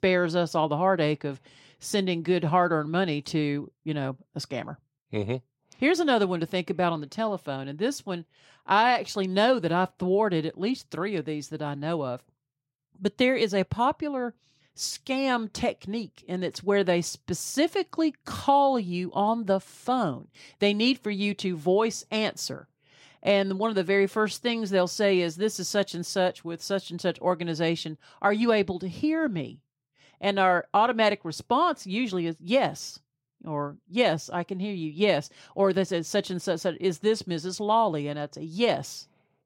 us all the heartache of sending good, hard earned money to, you know, a scammer. Mm-hmm. Here's another one to think about on the telephone. And this one, I actually know that I've thwarted at least three of these that I know of but there is a popular scam technique and it's where they specifically call you on the phone they need for you to voice answer and one of the very first things they'll say is this is such and such with such and such organization are you able to hear me and our automatic response usually is yes or yes i can hear you yes or they say such and such, such. is this mrs lawley and i say yes